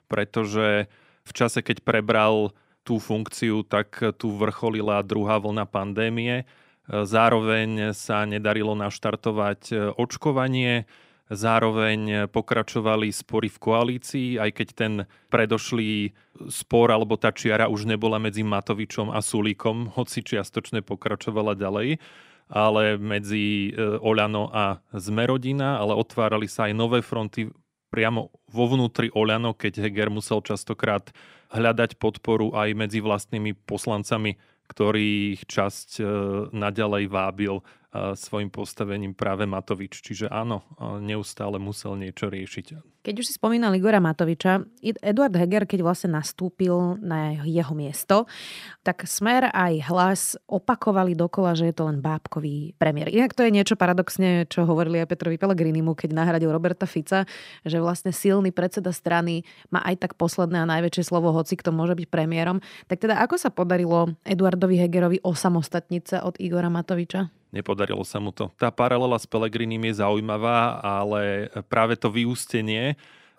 pretože v čase, keď prebral tú funkciu, tak tu vrcholila druhá vlna pandémie. Zároveň sa nedarilo naštartovať očkovanie, zároveň pokračovali spory v koalícii, aj keď ten predošlý spor alebo tá čiara už nebola medzi Matovičom a Sulíkom, hoci čiastočne pokračovala ďalej ale medzi Oľano a Zmerodina, ale otvárali sa aj nové fronty priamo vo vnútri Oľano, keď Heger musel častokrát hľadať podporu aj medzi vlastnými poslancami, ktorých časť naďalej vábil. A svojim postavením práve Matovič. Čiže áno, neustále musel niečo riešiť. Keď už si spomínal Igora Matoviča, Eduard Heger, keď vlastne nastúpil na jeho miesto, tak smer aj hlas opakovali dokola, že je to len bábkový premiér. Inak to je niečo paradoxne, čo hovorili aj Petrovi Pellegrinimu, keď nahradil Roberta Fica, že vlastne silný predseda strany má aj tak posledné a najväčšie slovo, hoci kto môže byť premiérom. Tak teda ako sa podarilo Eduardovi Hegerovi osamostatniť sa od Igora Matoviča? nepodarilo sa mu to. Tá paralela s Pelegrinim je zaujímavá, ale práve to vyústenie